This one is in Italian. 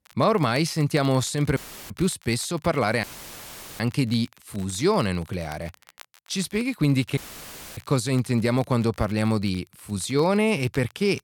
ma ormai sentiamo sempre più spesso parlare anche di fusione nucleare. Ci spieghi quindi che cosa intendiamo quando parliamo di fusione e perché